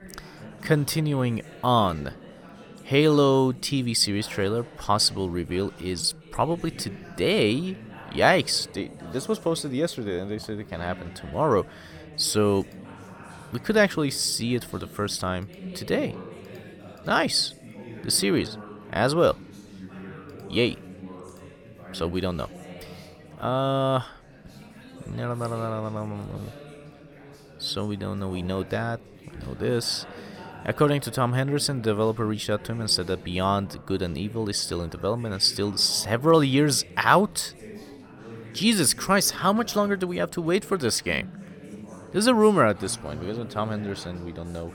Continuing on. Halo TV series trailer possible reveal is probably today. Yikes, this was posted yesterday and they said it can happen tomorrow, so we could actually see it for the first time today. Nice, the series as well. Yay, so we don't know. Uh, so we don't know, we know that, we know this according to tom henderson the developer reached out to him and said that beyond good and evil is still in development and still several years out jesus christ how much longer do we have to wait for this game there's a rumor at this point because of tom henderson we don't know